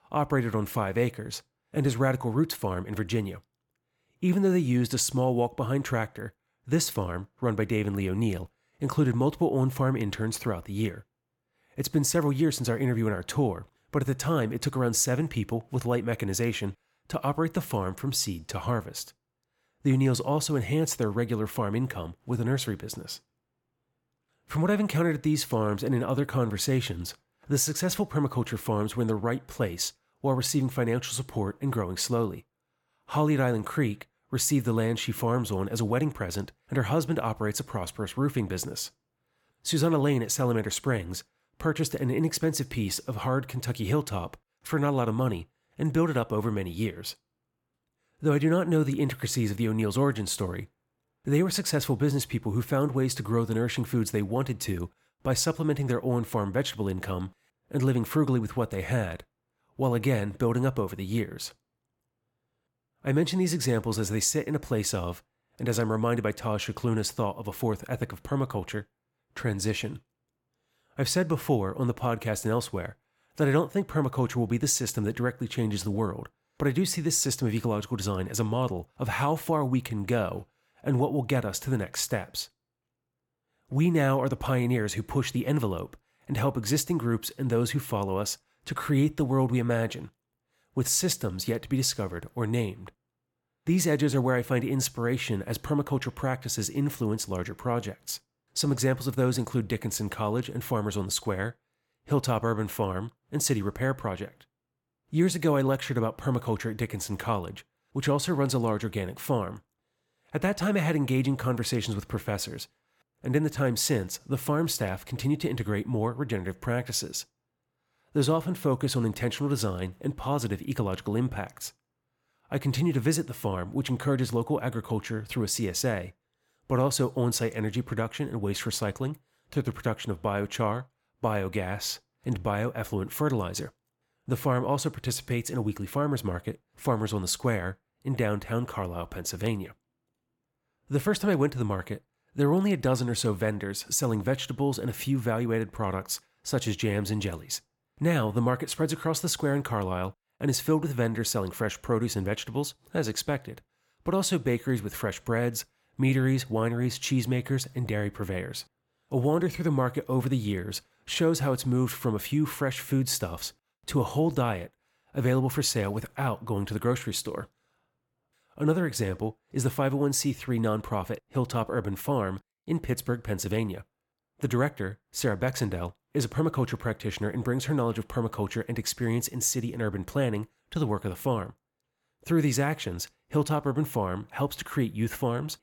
operated on five acres and is Radical Roots Farm in Virginia. Even though they used a small walk behind tractor, this farm, run by Dave and Lee O'Neill, included multiple owned farm interns throughout the year. It's been several years since our interview and our tour, but at the time it took around seven people with light mechanization to operate the farm from seed to harvest. The O'Neills also enhanced their regular farm income with a nursery business. From what I've encountered at these farms and in other conversations, the successful permaculture farms were in the right place while receiving financial support and growing slowly. Holly Island Creek, received the land she farms on as a wedding present, and her husband operates a prosperous roofing business. Susanna Lane at Salamander Springs purchased an inexpensive piece of hard Kentucky hilltop for not a lot of money and built it up over many years. Though I do not know the intricacies of the O'Neill's origin story, they were successful business people who found ways to grow the nourishing foods they wanted to by supplementing their own farm vegetable income and living frugally with what they had, while again building up over the years. I mention these examples as they sit in a place of, and as I'm reminded by Taj Shukluna's thought of a fourth ethic of permaculture, transition. I've said before, on the podcast and elsewhere, that I don't think permaculture will be the system that directly changes the world, but I do see this system of ecological design as a model of how far we can go and what will get us to the next steps. We now are the pioneers who push the envelope and help existing groups and those who follow us to create the world we imagine. With systems yet to be discovered or named. These edges are where I find inspiration as permaculture practices influence larger projects. Some examples of those include Dickinson College and Farmers on the Square, Hilltop Urban Farm, and City Repair Project. Years ago, I lectured about permaculture at Dickinson College, which also runs a large organic farm. At that time, I had engaging conversations with professors, and in the time since, the farm staff continued to integrate more regenerative practices. There's often focus on intentional design and positive ecological impacts. I continue to visit the farm, which encourages local agriculture through a CSA, but also on site energy production and waste recycling through the production of biochar, biogas, and bioeffluent fertilizer. The farm also participates in a weekly farmers market, Farmers on the Square, in downtown Carlisle, Pennsylvania. The first time I went to the market, there were only a dozen or so vendors selling vegetables and a few value added products, such as jams and jellies. Now, the market spreads across the square in Carlisle and is filled with vendors selling fresh produce and vegetables, as expected, but also bakeries with fresh breads, meateries, wineries, cheesemakers, and dairy purveyors. A wander through the market over the years shows how it's moved from a few fresh foodstuffs to a whole diet available for sale without going to the grocery store. Another example is the 501c3 nonprofit Hilltop Urban Farm in Pittsburgh, Pennsylvania. The director, Sarah Bexendell, is a permaculture practitioner and brings her knowledge of permaculture and experience in city and urban planning to the work of the farm. Through these actions, Hilltop Urban Farm helps to create youth farms,